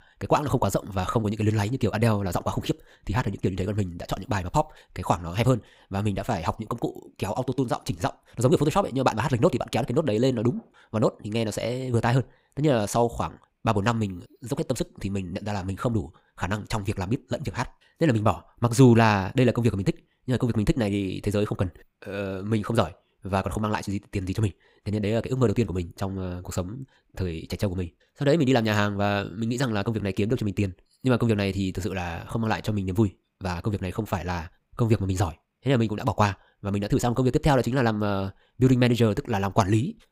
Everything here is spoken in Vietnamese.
cái quãng là không quá rộng và không có những cái luyến láy như kiểu adele là giọng quá khủng khiếp thì hát là những kiểu như thế còn mình đã chọn những bài mà pop cái khoảng nó hẹp hơn và mình đã phải học những công cụ kéo auto tune giọng, chỉnh giọng Nó giống như Photoshop ấy, nhưng mà bạn mà hát lệch nốt thì bạn kéo được cái nốt đấy lên nó đúng Và nốt thì nghe nó sẽ vừa tai hơn Tất nhiên là sau khoảng 3 bốn năm mình dốc hết tâm sức Thì mình nhận ra là mình không đủ khả năng trong việc làm biết lẫn việc hát Nên là mình bỏ Mặc dù là đây là công việc của mình thích Nhưng mà công việc mình thích này thì thế giới không cần ờ, Mình không giỏi Và còn không mang lại gì, tiền gì cho mình thế nên đấy là cái ước mơ đầu tiên của mình trong cuộc sống thời trẻ trâu của mình sau đấy mình đi làm nhà hàng và mình nghĩ rằng là công việc này kiếm được cho mình tiền nhưng mà công việc này thì thực sự là không mang lại cho mình niềm vui và công việc này không phải là công việc mà mình giỏi thế nên là mình cũng đã bỏ qua và mình đã thử sang một công việc tiếp theo đó chính là làm building manager tức là làm quản lý